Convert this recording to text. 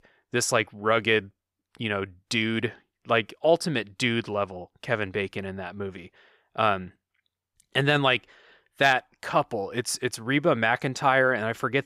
this like rugged you know dude like ultimate dude level kevin bacon in that movie um and then like that couple it's it's reba mcintyre and i forget